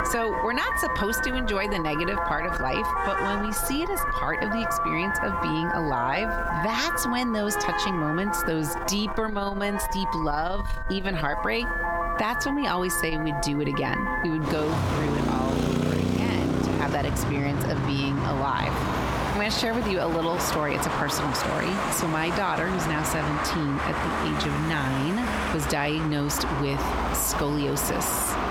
So, we're not supposed to enjoy the negative part of life, but when we see it as part of the experience of being alive, that's when those touching moments, those deeper moments, deep love, even heartbreak, that's when we always say we'd do it again. We would go through it all over again to have that experience of being alive. I'm going to share with you a little story. It's a personal story. So, my daughter, who's now 17, at the age of nine, was diagnosed with scoliosis.